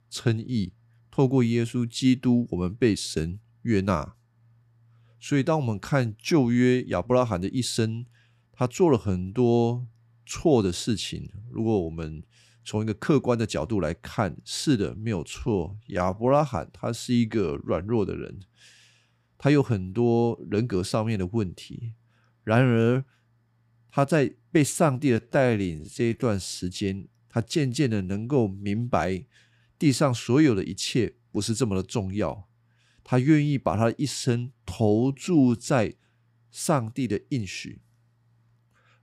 称义，透过耶稣基督，我们被神悦纳。所以，当我们看旧约亚伯拉罕的一生，他做了很多错的事情，如果我们从一个客观的角度来看，是的，没有错。亚伯拉罕他是一个软弱的人，他有很多人格上面的问题。然而，他在被上帝的带领这一段时间，他渐渐的能够明白地上所有的一切不是这么的重要。他愿意把他的一生投注在上帝的应许